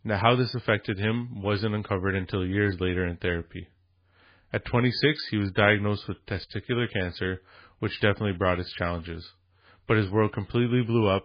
Now, how this affected him wasn't uncovered until years later in therapy. At 26, he was diagnosed with testicular cancer, which definitely brought its challenges. But his world completely blew up